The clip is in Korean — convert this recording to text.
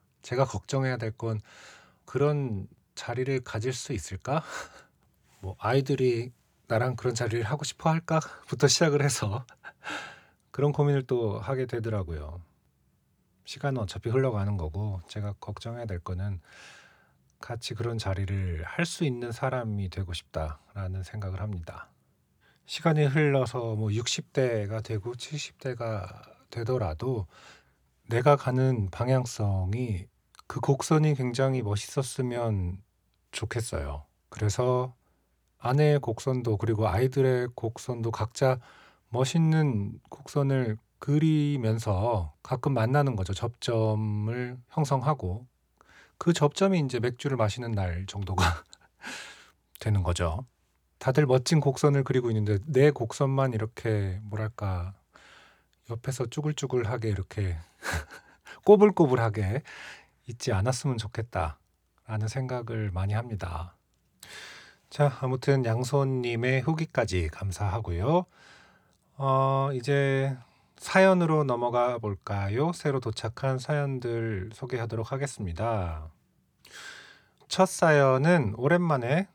제가 걱정해야 될건 그런 자리를 가질 수 있을까 뭐~ 아이들이 나랑 그런 자리를 하고 싶어 할까? 부터 시작을 해서 그런 고민을 또 하게 되더라고요. 시간은 어차피 흘러가는 거고 제가 걱정해야 될 거는 같이 그런 자리를 할수 있는 사람이 되고 싶다라는 생각을 합니다. 시간이 흘러서 뭐 60대가 되고 70대가 되더라도 내가 가는 방향성이 그 곡선이 굉장히 멋있었으면 좋겠어요. 그래서 아내의 곡선도 그리고 아이들의 곡선도 각자 멋있는 곡선을 그리면서 가끔 만나는 거죠. 접점을 형성하고 그 접점이 이제 맥주를 마시는 날 정도가 되는 거죠. 다들 멋진 곡선을 그리고 있는데 내 곡선만 이렇게 뭐랄까 옆에서 쭈글쭈글하게 이렇게 꼬불꼬불하게 있지 않았으면 좋겠다. 라는 생각을 많이 합니다. 자, 아무튼 양손님의 후기까지 감사하고요. 어, 이제 사연으로 넘어가 볼까요? 새로 도착한 사연들 소개하도록 하겠습니다. 첫 사연은 오랜만에